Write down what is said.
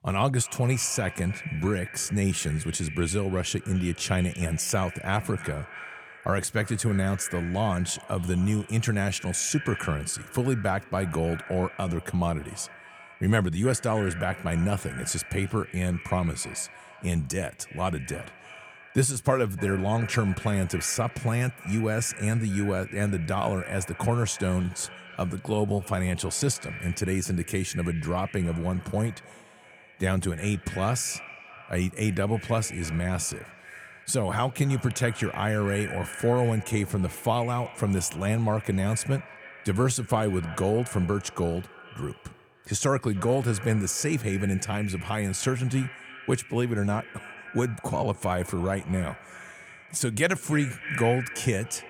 On August 22nd, BRICS nations, which is Brazil, Russia, India, China, and South Africa, are expected to announce the launch of the new international super supercurrency, fully backed by gold or other commodities. Remember, the U.S. dollar is backed by nothing; it's just paper and promises and debt, a lot of debt. This is part of their long-term plan to supplant U.S. and the U.S. and the dollar as the cornerstones of the global financial system. And today's indication of a dropping of one point. Down to an A plus, a A double plus is massive. So, how can you protect your IRA or four hundred one k from the fallout from this landmark announcement? Diversify with gold from Birch Gold Group. Historically, gold has been the safe haven in times of high uncertainty, which, believe it or not, would qualify for right now. So, get a free gold kit